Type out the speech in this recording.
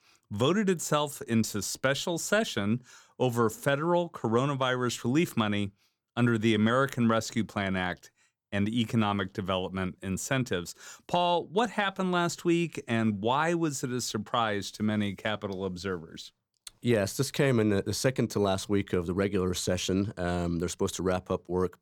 voted itself into special session over federal coronavirus relief money under the american rescue plan act and economic development incentives. paul, what happened last week and why was it a surprise to many capital observers? Yes, this came in the second to last week of the regular session. Um, they're supposed to wrap up work